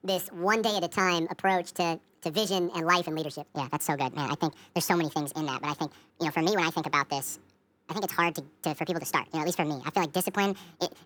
this one day at a time approach to to vision and life and leadership. Yeah, that's so good, man. I think there's so many things in that, but I think, you know, for me when I think about this, I think it's hard to to for people to start, you know, at least for me. I feel like discipline it